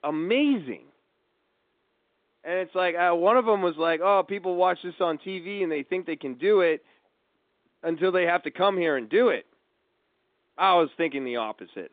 amazing. And it's like, uh, one of them was like, oh, people watch this on TV and they think they can do it until they have to come here and do it. I was thinking the opposite.